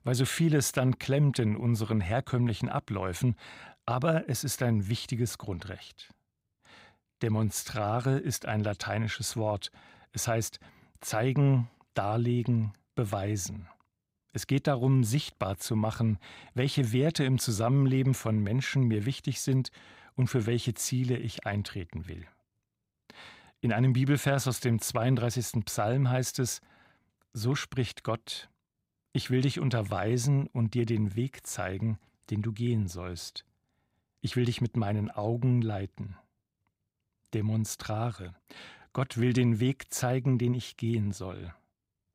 weil so vieles dann klemmt in unseren herkömmlichen Abläufen, aber es ist ein wichtiges Grundrecht. Demonstrare ist ein lateinisches Wort. Es heißt, Zeigen, darlegen, beweisen. Es geht darum, sichtbar zu machen, welche Werte im Zusammenleben von Menschen mir wichtig sind und für welche Ziele ich eintreten will. In einem Bibelvers aus dem 32. Psalm heißt es So spricht Gott, ich will dich unterweisen und dir den Weg zeigen, den du gehen sollst. Ich will dich mit meinen Augen leiten. Demonstrare. Gott will den Weg zeigen, den ich gehen soll.